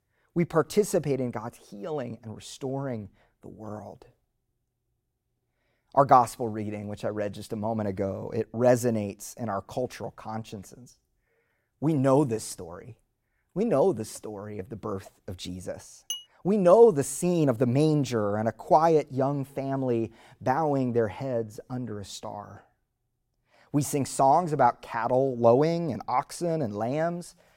We participate in God's healing and restoring the world. Our gospel reading, which I read just a moment ago, it resonates in our cultural consciences. We know this story. We know the story of the birth of Jesus. We know the scene of the manger and a quiet young family bowing their heads under a star. We sing songs about cattle lowing and oxen and lambs.